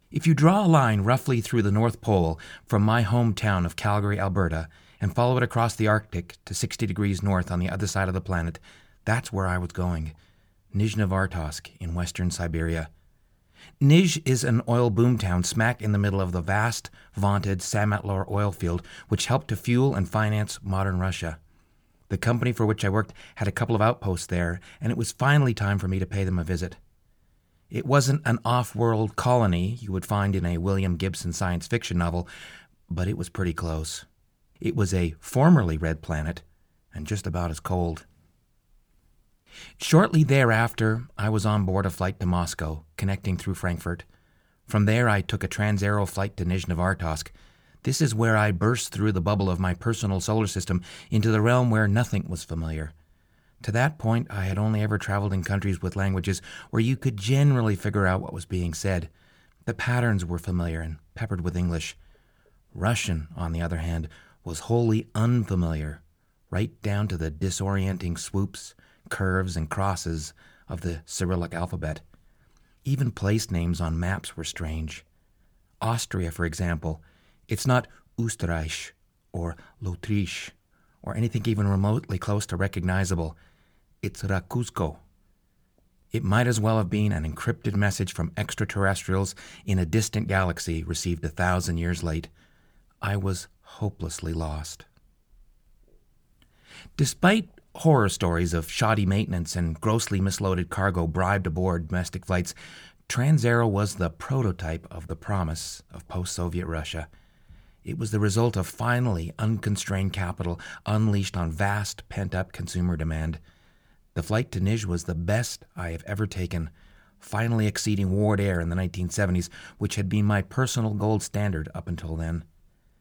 If you draw a line roughly through the North Pole from my hometown of Calgary, Alberta, and follow it across the Arctic to 60 degrees north on the other side of the planet, that's where I was going. Nizhnevartovsk in western Siberia. Nizh is an oil boomtown smack in the middle of the vast, vaunted Samatlor oil field, which helped to fuel and finance modern Russia. The company for which I worked had a couple of outposts there, and it was finally time for me to pay them a visit. It wasn't an off world colony you would find in a William Gibson science fiction novel, but it was pretty close. It was a formerly red planet, and just about as cold. Shortly thereafter I was on board a flight to Moscow, connecting through Frankfurt. From there I took a Trans Aero flight to Nizhnevartosk. This is where I burst through the bubble of my personal solar system into the realm where nothing was familiar. To that point I had only ever travelled in countries with languages where you could generally figure out what was being said. The patterns were familiar and peppered with English. Russian, on the other hand, was wholly unfamiliar, right down to the disorienting swoops, curves and crosses of the cyrillic alphabet even place names on maps were strange austria for example it's not österreich or Lotrich, or anything even remotely close to recognizable it's rakusko. it might as well have been an encrypted message from extraterrestrials in a distant galaxy received a thousand years late i was hopelessly lost. despite. Horror stories of shoddy maintenance and grossly misloaded cargo bribed aboard domestic flights, TransAero was the prototype of the promise of post Soviet Russia. It was the result of finally unconstrained capital unleashed on vast, pent up consumer demand. The flight to Nij was the best I have ever taken, finally exceeding Ward Air in the 1970s, which had been my personal gold standard up until then.